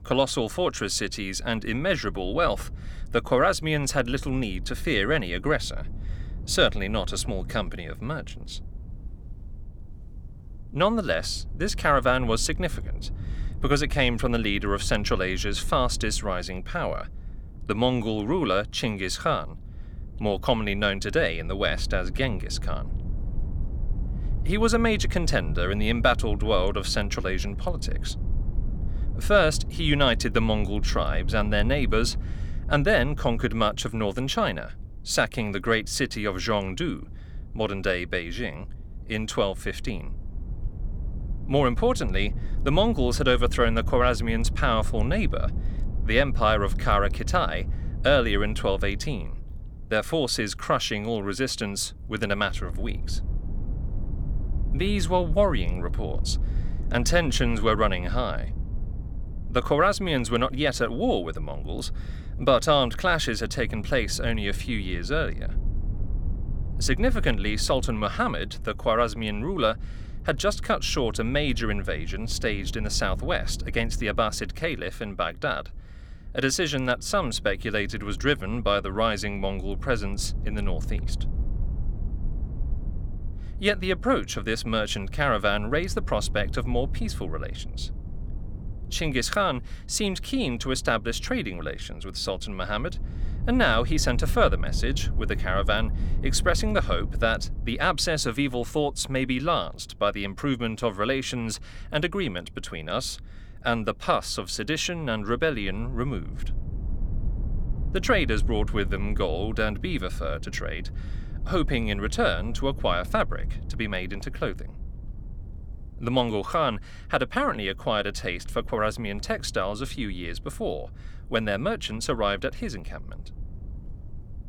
colossal fortress cities, and immeasurable wealth, the Khorasmians had little need to fear any aggressor, certainly not a small company of merchants. Nonetheless this caravan was significant because it came from the leader of central asia's fastest rising power the mongol ruler chinggis khan more commonly known today in the west as genghis khan he was a major contender in the embattled world of central asian politics first he united the mongol tribes and their neighbors and then conquered much of northern china sacking the great city of zhongdu modern day beijing in 1215 more importantly, the Mongols had overthrown the Khwarazmians' powerful neighbour, the Empire of Kara Kitai, earlier in 1218, their forces crushing all resistance within a matter of weeks. These were worrying reports, and tensions were running high. The Khwarazmians were not yet at war with the Mongols, but armed clashes had taken place only a few years earlier. Significantly, Sultan Muhammad, the Khwarazmian ruler, had just cut short a major invasion staged in the southwest against the abbasid caliph in baghdad a decision that some speculated was driven by the rising mongol presence in the northeast yet the approach of this merchant caravan raised the prospect of more peaceful relations chinggis khan seemed keen to establish trading relations with sultan muhammad and now he sent a further message with the caravan expressing the hope that the abscess of evil thoughts may be lanced by the improvement of relations and agreement between us and the pus of sedition and rebellion removed the traders brought with them gold and beaver fur to trade hoping in return to acquire fabric to be made into clothing the Mongol Khan had apparently acquired a taste for Khwarazmian textiles a few years before, when their merchants arrived at his encampment.